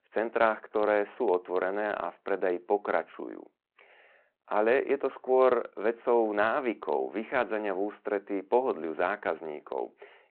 v centrách, ktoré sú otvorené a v predaji pokračujú. Ale je to skôr vecou návykov, vychádzania v ústrety pohodliu zákazníkov.